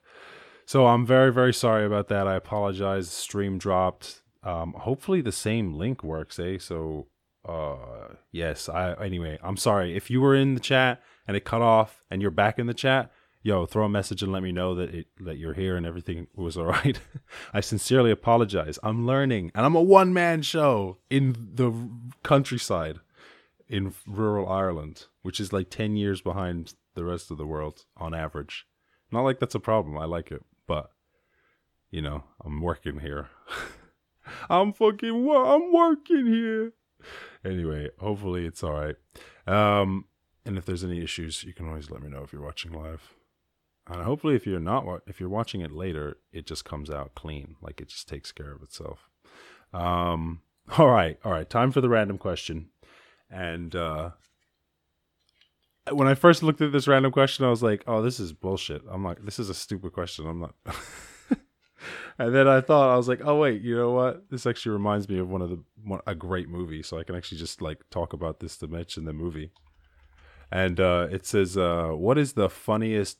So I'm very, very sorry about that. I apologize. The stream dropped. Um, hopefully the same link works, eh? So, uh, yes. I anyway, I'm sorry if you were in the chat and it cut off, and you're back in the chat. Yo, throw a message and let me know that it that you're here and everything was alright. I sincerely apologize. I'm learning, and I'm a one man show in the countryside. In rural Ireland, which is like ten years behind the rest of the world on average, not like that's a problem. I like it, but you know, I'm working here. I'm fucking. I'm working here. Anyway, hopefully it's all right. Um, and if there's any issues, you can always let me know if you're watching live. And hopefully, if you're not, if you're watching it later, it just comes out clean. Like it just takes care of itself. Um, all right, all right. Time for the random question. And uh when I first looked at this random question I was like, Oh, this is bullshit. I'm like this is a stupid question. I'm not And then I thought I was like, Oh wait, you know what? This actually reminds me of one of the one, a great movie, so I can actually just like talk about this to Mitch in the movie. And uh it says, uh, what is the funniest